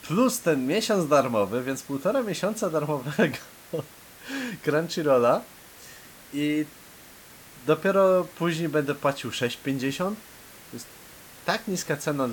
plus ten miesiąc darmowy więc półtora miesiąca darmowego crunchy rola i dopiero później będę płacił 6,50 to jest tak niska cena